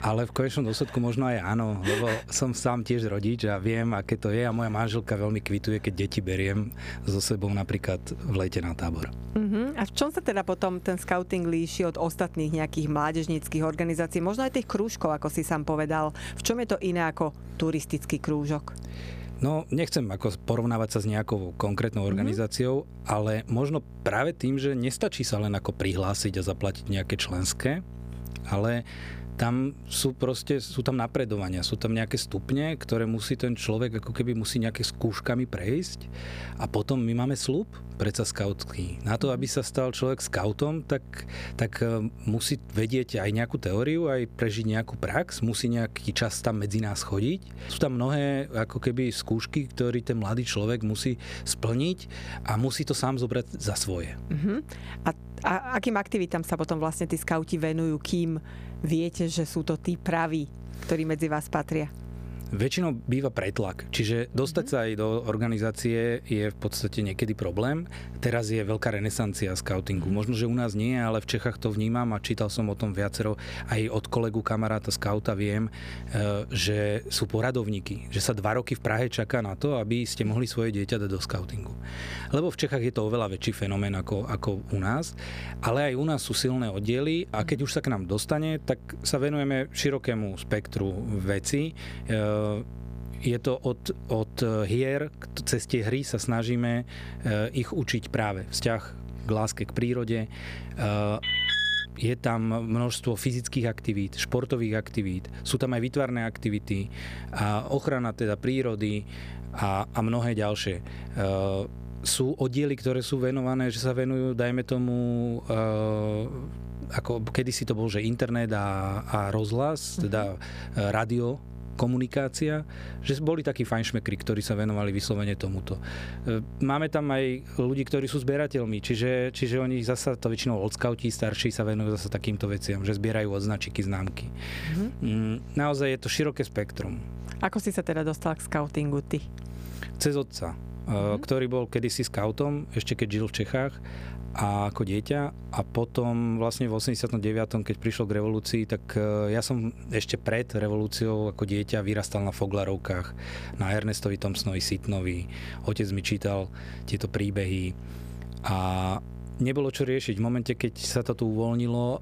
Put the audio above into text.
Ale v konečnom dôsledku možno aj áno, lebo som sám tiež rodič a viem, aké to je a moja manželka veľmi kvituje, keď deti beriem so sebou napríklad v lete na tábor. Uh-huh. A v čom sa teda potom ten scouting líši od ostatných nejakých mládežníckých organizácií? Možno aj tých krúžkov, ako si sám povedal. V čom je to iné ako turistický krúžok? No, nechcem ako porovnávať sa s nejakou konkrétnou organizáciou, uh-huh. ale možno práve tým, že nestačí sa len ako prihlásiť a zaplatiť nejaké členské, ale... Tam sú, proste, sú tam napredovania. Sú tam nejaké stupne, ktoré musí ten človek ako keby musí nejaké skúškami prejsť. A potom my máme slub, predsa skautský. na to, aby sa stal človek scoutom, tak, tak musí vedieť aj nejakú teóriu, aj prežiť nejakú prax. Musí nejaký čas tam medzi nás chodiť. Sú tam mnohé ako keby skúšky, ktoré ten mladý človek musí splniť a musí to sám zobrať za svoje. Uh-huh. A, a akým aktivitám sa potom vlastne tí scouti venujú, kým Viete, že sú to tí praví, ktorí medzi vás patria. Väčšinou býva pretlak, čiže dostať mm-hmm. sa aj do organizácie je v podstate niekedy problém. Teraz je veľká renesancia skautingu. Možno, že u nás nie, ale v Čechách to vnímam a čítal som o tom viacero aj od kolegu kamaráta skauta. Viem, že sú poradovníky, že sa dva roky v Prahe čaká na to, aby ste mohli svoje dieťa dať do skautingu. Lebo v Čechách je to oveľa väčší fenomén ako, ako u nás, ale aj u nás sú silné oddiely a keď mm. už sa k nám dostane, tak sa venujeme širokému spektru veci. Je to od, od hier, k, cez tie hry sa snažíme e, ich učiť práve vzťah k láske k prírode. E, je tam množstvo fyzických aktivít, športových aktivít, sú tam aj vytvarné aktivity a ochrana teda prírody a, a mnohé ďalšie. E, sú oddiely, ktoré sú venované, že sa venujú, dajme tomu, e, ako kedysi to bol, že internet a, a rozhlas, mhm. teda radio komunikácia, že boli takí fajnšmekri, ktorí sa venovali vyslovene tomuto. Máme tam aj ľudí, ktorí sú zbierateľmi, čiže, čiže oni zase to väčšinou odskautí, starší sa venujú zase takýmto veciam, že zbierajú odznačiky, známky. Mhm. Naozaj je to široké spektrum. Ako si sa teda dostal k skautingu ty? Cez otca, mhm. ktorý bol kedysi scoutom, ešte keď žil v Čechách a ako dieťa a potom vlastne v 89. keď prišlo k revolúcii, tak ja som ešte pred revolúciou ako dieťa vyrastal na Foglarovkách, na Ernestovi Tomsnovi, Sitnovi. Otec mi čítal tieto príbehy. A nebolo čo riešiť. V momente, keď sa to tu uvoľnilo